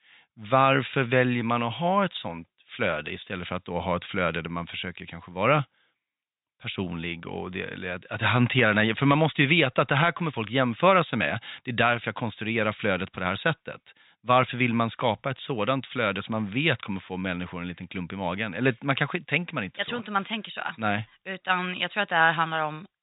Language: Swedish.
Varför väljer man att ha ett sånt flöde istället för att då ha ett flöde där man försöker kanske vara Personlig och det, att, att hantera den. Här, för man måste ju veta att det här kommer folk jämföra sig med. Det är därför jag konstruerar flödet på det här sättet. Varför vill man skapa ett sådant flöde som man vet kommer få människor en liten klump i magen? Eller man kanske tänker man inte jag så? Jag tror inte man tänker så. Nej. Utan jag tror att det här handlar om